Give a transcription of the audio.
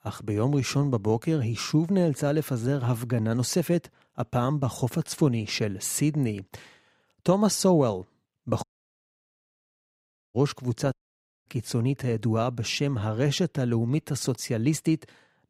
אך ביום ראשון בבוקר היא שוב נאלצה לפזר הפגנה נוספת. הפעם בחוף הצפוני של סידני. תומאס סוואל, בחור בראש קבוצת הקיצונית הידועה בשם הרשת הלאומית הסוציאליסטית,